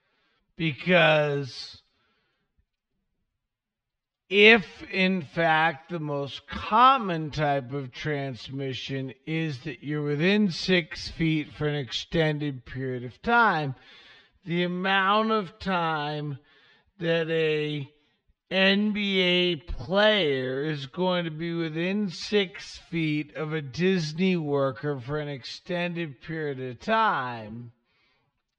because if, in fact, the most common type of transmission is that you're within six feet for an extended period of time, the amount of time that a NBA player is going to be within six feet of a Disney worker for an extended period of time